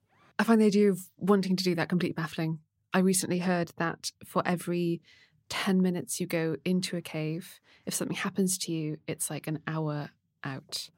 I find the idea of wanting to do that completely baffling. I recently heard that for every ten minutes you go into a cave, if something happens to you, it's like an hour out.